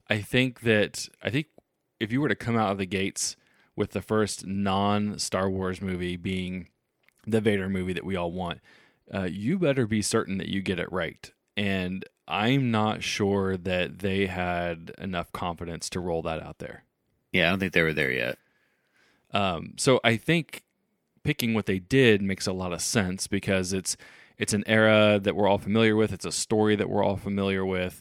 I think that I think if you were to come out of the gates with the first non-Star Wars movie being the Vader movie that we all want, uh, you better be certain that you get it right. And I'm not sure that they had enough confidence to roll that out there. Yeah, I don't think they were there yet. Um, so I think picking what they did makes a lot of sense because it's it's an era that we're all familiar with. It's a story that we're all familiar with.